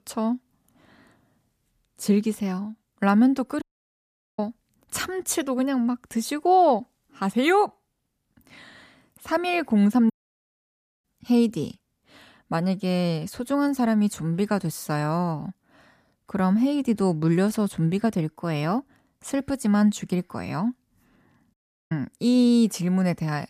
즐기세요. 라면도 끓여 참치도 그냥 막 드시고, 하세요 헤이디, 만약에 소중한 사람이 좀비가 됐어요. 그럼 헤이디도 물려서 좀비가 될 거예요? 슬프지만 죽일 거예요? 이 질문에 대하,